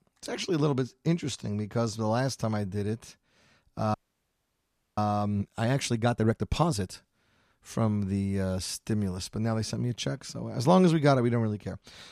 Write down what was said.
It's actually a little bit interesting because the last time I did it, um, I actually got direct deposit from the uh, stimulus, but now they sent me a check. So, as long as we got it, we don't really care.